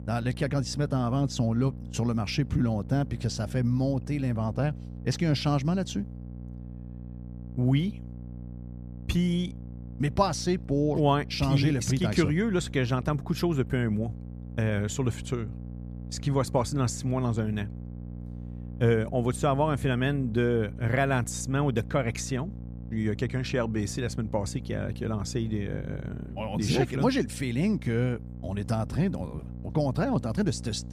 Le, quand ils se mettent en vente ils sont là sur le marché plus longtemps puis que ça fait monter l'inventaire. Est-ce qu'il y a un changement là-dessus? Oui. Puis. Mais pas assez pour ouais, changer le prix. Ce qui est curieux, là, ça. c'est que j'entends beaucoup de choses depuis un mois euh, sur le futur. Ce qui va se passer dans six mois, dans un an. Euh, on va-tu avoir un phénomène de ralentissement ou de correction? Il y a quelqu'un chez RBC la semaine passée qui a, qui a lancé des. Euh, des chiffres, moi, j'ai le feeling que on est en train. Au contraire, on est en train de. Se test,